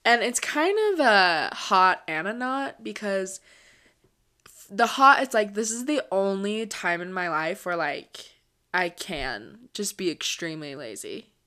and it's kind of a hot and a not because the hot. It's like this is the only time in my life where like I can just be extremely lazy.